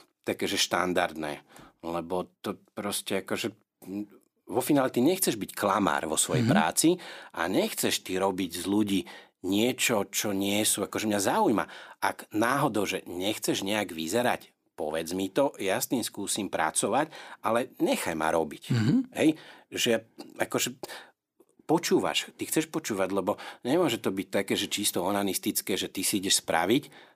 také, štandardné. Lebo to proste akože, vo finále nechceš byť klamár vo svojej mm-hmm. práci a nechceš ty robiť z ľudí niečo, čo nie sú, akože mňa zaujíma. Ak náhodou, že nechceš nejak vyzerať, povedz mi to, ja s tým skúsim pracovať, ale nechaj ma robiť. Mm-hmm. Hej, že akože počúvaš, ty chceš počúvať, lebo nemôže to byť také, že čisto onanistické, že ty si ideš spraviť,